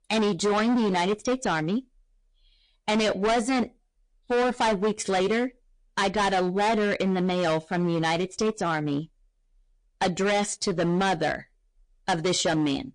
and he joined the United States Army. And it wasn't four or five weeks later. I got a letter in the mail from the United States Army, addressed to the mother of this young man.